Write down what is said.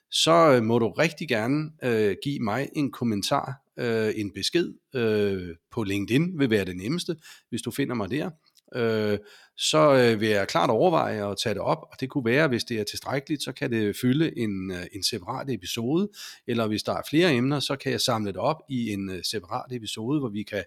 så øh, må du rigtig gerne øh, give mig en kommentar, øh, en besked øh, på LinkedIn vil være det nemmeste, hvis du finder mig der så vil jeg klart overveje at tage det op, og det kunne være, at hvis det er tilstrækkeligt, så kan det fylde en separat episode, eller hvis der er flere emner, så kan jeg samle det op i en separat episode, hvor vi kan